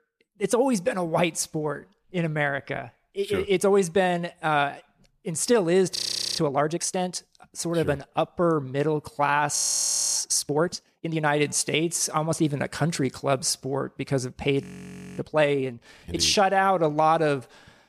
it's always been a white sport in America. It, sure. It's always been, uh, and still is to a large extent, sort sure. of an upper middle class sport in the united states almost even a country club sport because of pay to play and Indeed. it shut out a lot of